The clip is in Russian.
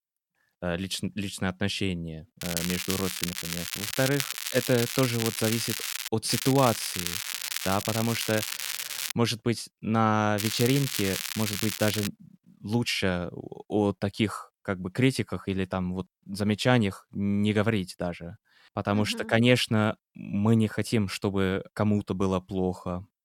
лично, личное отношение между родственниками. Во-вторых, это тоже вот зависит от ситуации, да, потому что, может быть, на вечеринке, может быть, даже лучше о таких, как бы, критиках или там вот замечаниях не говорить даже, потому uh-huh. что, конечно, мы не хотим, чтобы кому-то было плохо.